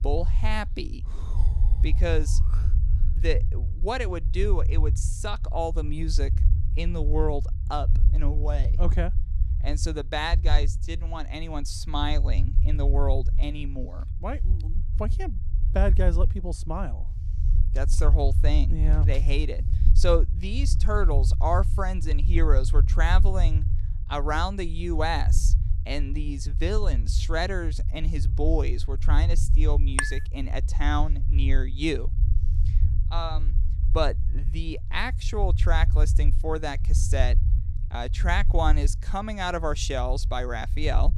happy. Because that what it would do it would suck all the music in the world up in a way okay and so the bad guys didn't want anyone smiling in the world anymore why why can't bad guys let people smile that's their whole thing yeah. they, they hate it so these turtles our friends and heroes were traveling around the US and these villains shredders and his boys were trying to steal music in a town near you um, but the actual track listing for that cassette, uh, track one is coming out of our shells by Raphael.